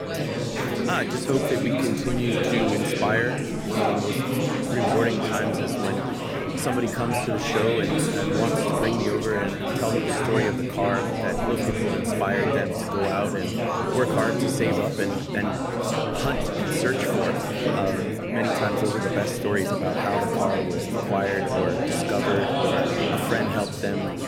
I just hope that we continue to inspire. One of the most rewarding times is when somebody comes to the show and, and wants to bring me over and tell me the story of the car that Luftgegold inspired them to go out and work hard to save up and then hunt and search for. Um, many times, those are the best stories about how the car was acquired or discovered or a friend helped them